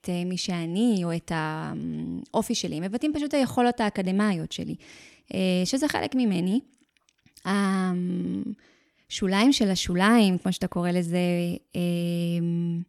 מי שאני או את האופי שלי, הם מבטאים פשוט היכולות האקדמיות שלי, שזה חלק ממני. השוליים של השוליים, כמו שאתה קורא לזה, הם,